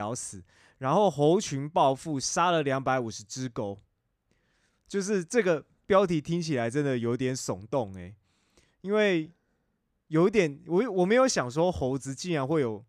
死，然后猴群报复杀了两百五十只狗，就是这个标题听起来真的有点耸动诶，因为。有一点，我我没有想说猴子竟然会有